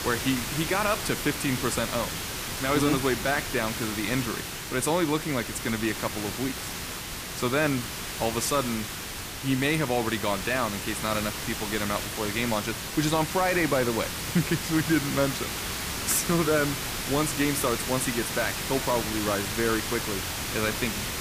where he he got up to 15% owned. Now he's mm-hmm. on his way back down because of the injury, but it's only looking like it's gonna be a couple of weeks. So then. All of a sudden, he may have already gone down. In case not enough people get him out before the game launches, which is on Friday, by the way. In case we didn't mention. So then, once game starts, once he gets back, he'll probably rise very quickly. As I think,